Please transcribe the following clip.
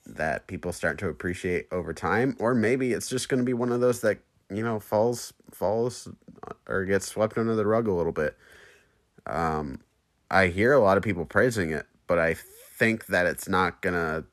that people start to appreciate over time or maybe it's just gonna be one of those that you know falls falls or gets swept under the rug a little bit um, I hear a lot of people praising it, but I think that it's not gonna.